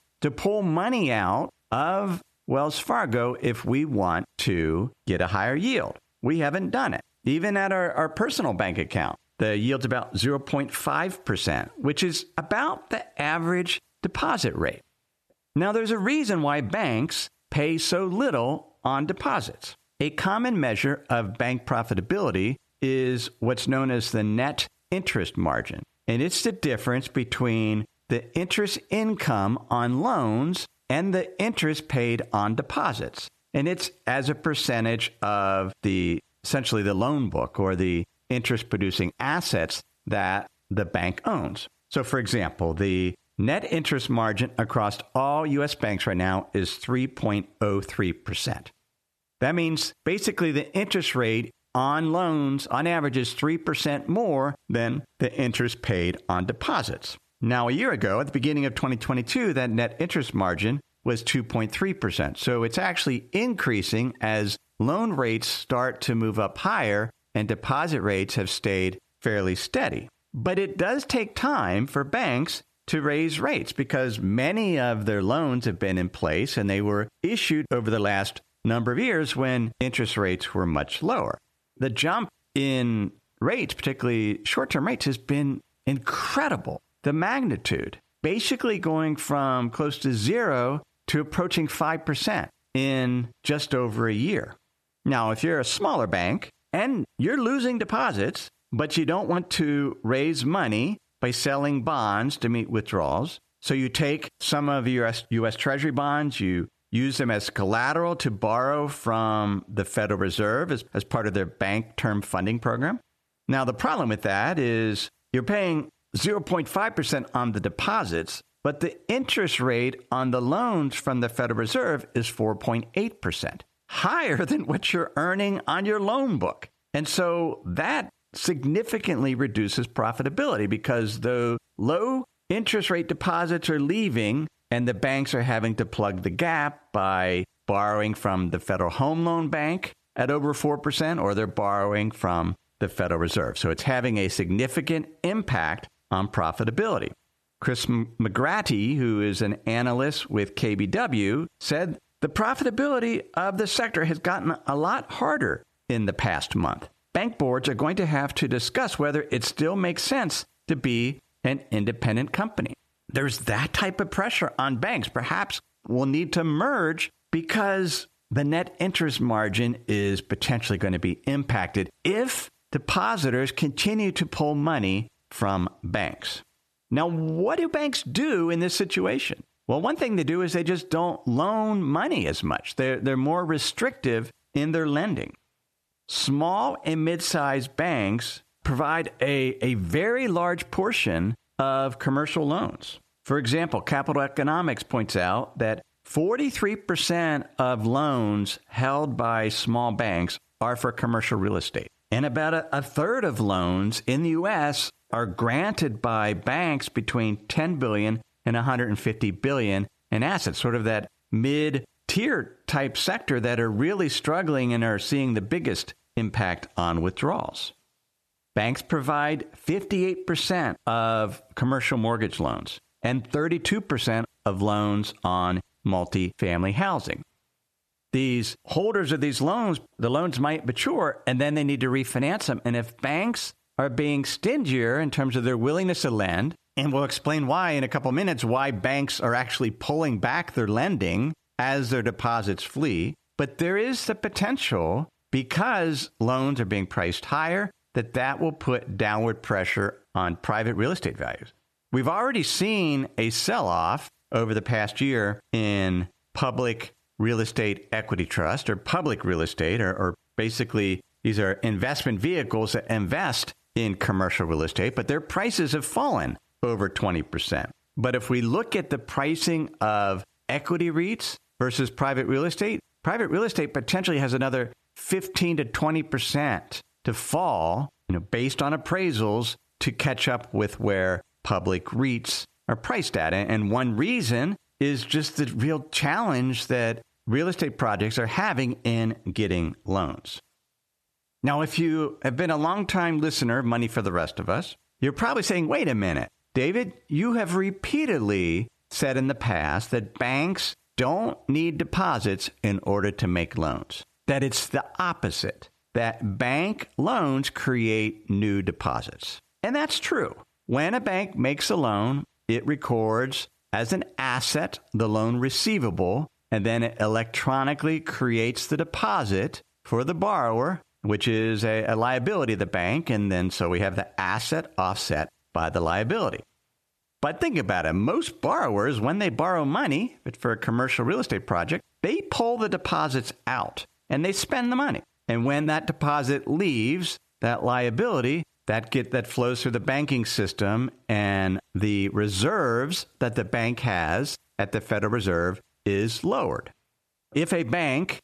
to pull money out of Wells Fargo if we want to get a higher yield. We haven't done it. Even at our, our personal bank account, the yield's about 0.5%, which is about the average deposit rate. Now there's a reason why banks pay so little on deposits. A common measure of bank profitability is what's known as the net interest margin. And it's the difference between the interest income on loans and the interest paid on deposits, and it's as a percentage of the essentially the loan book or the interest-producing assets that the bank owns. So for example, the Net interest margin across all US banks right now is 3.03%. That means basically the interest rate on loans on average is 3% more than the interest paid on deposits. Now, a year ago, at the beginning of 2022, that net interest margin was 2.3%. So it's actually increasing as loan rates start to move up higher and deposit rates have stayed fairly steady. But it does take time for banks. To raise rates because many of their loans have been in place and they were issued over the last number of years when interest rates were much lower. The jump in rates, particularly short term rates, has been incredible. The magnitude basically going from close to zero to approaching 5% in just over a year. Now, if you're a smaller bank and you're losing deposits, but you don't want to raise money by selling bonds to meet withdrawals so you take some of your US, us treasury bonds you use them as collateral to borrow from the federal reserve as, as part of their bank term funding program now the problem with that is you're paying 0.5% on the deposits but the interest rate on the loans from the federal reserve is 4.8% higher than what you're earning on your loan book and so that Significantly reduces profitability because the low interest rate deposits are leaving and the banks are having to plug the gap by borrowing from the Federal Home Loan Bank at over 4%, or they're borrowing from the Federal Reserve. So it's having a significant impact on profitability. Chris McGrathy, who is an analyst with KBW, said the profitability of the sector has gotten a lot harder in the past month bank boards are going to have to discuss whether it still makes sense to be an independent company there's that type of pressure on banks perhaps will need to merge because the net interest margin is potentially going to be impacted if depositors continue to pull money from banks now what do banks do in this situation well one thing they do is they just don't loan money as much they're, they're more restrictive in their lending small and mid-sized banks provide a, a very large portion of commercial loans for example capital economics points out that 43% of loans held by small banks are for commercial real estate and about a, a third of loans in the us are granted by banks between 10 billion and 150 billion in assets sort of that mid-tier Type sector that are really struggling and are seeing the biggest impact on withdrawals. Banks provide 58% of commercial mortgage loans and 32% of loans on multifamily housing. These holders of these loans, the loans might mature and then they need to refinance them. And if banks are being stingier in terms of their willingness to lend, and we'll explain why in a couple of minutes, why banks are actually pulling back their lending. As their deposits flee. But there is the potential because loans are being priced higher that that will put downward pressure on private real estate values. We've already seen a sell off over the past year in public real estate equity trust or public real estate, or or basically these are investment vehicles that invest in commercial real estate, but their prices have fallen over 20%. But if we look at the pricing of equity REITs, Versus private real estate, private real estate potentially has another 15 to 20% to fall you know, based on appraisals to catch up with where public REITs are priced at. And one reason is just the real challenge that real estate projects are having in getting loans. Now, if you have been a longtime listener of Money for the Rest of Us, you're probably saying, wait a minute, David, you have repeatedly said in the past that banks. Don't need deposits in order to make loans. That it's the opposite, that bank loans create new deposits. And that's true. When a bank makes a loan, it records as an asset the loan receivable, and then it electronically creates the deposit for the borrower, which is a, a liability of the bank. And then so we have the asset offset by the liability. But think about it, most borrowers, when they borrow money but for a commercial real estate project, they pull the deposits out and they spend the money. And when that deposit leaves, that liability, that get, that flows through the banking system, and the reserves that the bank has at the Federal Reserve is lowered. If a bank